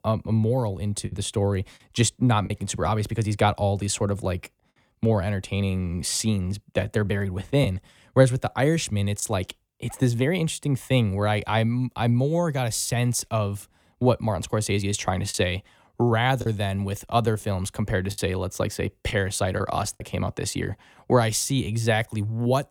a moral into the story just not making it super obvious because he's got all these sort of like more entertaining scenes that they're buried within, whereas with the Irishman, it's like it's this very interesting thing where I I'm, I more got a sense of what Martin Scorsese is trying to say rather than with other films compared to say let's like say Parasite or Us that came out this year where I see exactly what